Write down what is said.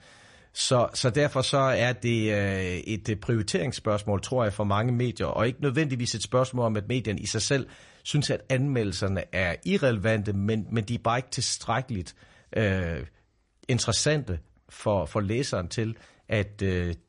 så så derfor så er det et prioriteringsspørgsmål tror jeg for mange medier og ikke nødvendigvis et spørgsmål om at medierne i sig selv synes at anmeldelserne er irrelevante men, men de er bare ikke tilstrækkeligt øh, interessante for for læseren til at